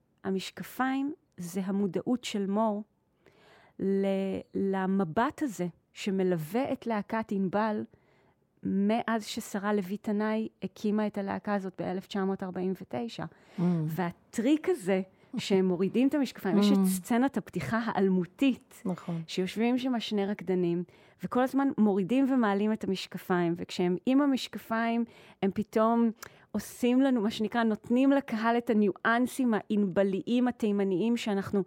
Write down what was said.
המשקפיים... זה המודעות של מור ל- למבט הזה שמלווה את להקת ענבל מאז ששרה לוי תנאי הקימה את הלהקה הזאת ב-1949. Mm. והטריק הזה... כשהם מורידים את המשקפיים, mm. יש את סצנת הפתיחה האלמותית, נכון. שיושבים שם השני רקדנים, וכל הזמן מורידים ומעלים את המשקפיים, וכשהם עם המשקפיים, הם פתאום עושים לנו, מה שנקרא, נותנים לקהל את הניואנסים הענבליים התימניים שאנחנו